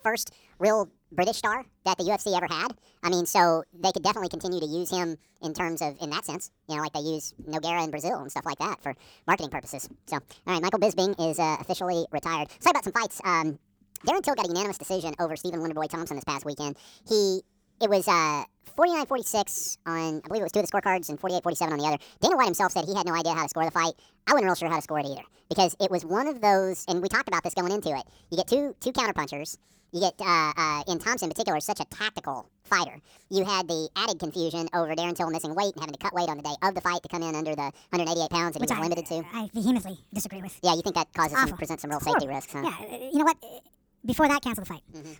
first real British star that the UFC ever had. I mean, so they could definitely continue to use him in terms of in that sense. You know, like they use Noguera in Brazil and stuff like that for marketing purposes. So, all right, Michael Bisbing is uh, officially retired. Let's talk about some fights. Um, Darren Till got a unanimous decision over Stephen Wonderboy Thompson this past weekend. He, it was 49 uh, 46 on, I believe it was two of the scorecards, and 48 47 on the other. Dana White himself said he had no idea how to score the fight. I wasn't real sure how to score it either because it was one of those, and we talked about this going into it. You get two two counterpunchers, you get uh, uh, in Thompson, in particular, such a tactical fighter. You had the added confusion over Darren Till missing weight and having to cut weight on the day of the fight to come in under the 188 pounds that he Which was I, limited to. I, I vehemently disagree with. Yeah, you think that causes it's awful. Some, presents some real it's safety risks, huh? Yeah. You know what? Before that cancel the fight.